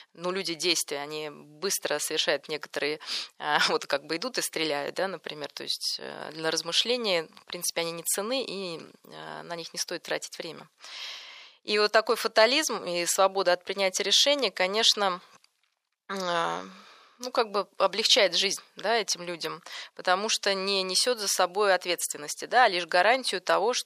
ну, люди действия, они быстро совершают некоторые, а, вот как бы идут и стреляют, да, например, то есть для размышлений, в принципе, они не цены, и на них не стоит тратить время. И вот такой фатализм и свобода от принятия решений, конечно ну как бы облегчает жизнь да этим людям, потому что не несет за собой ответственности да, а лишь гарантию того,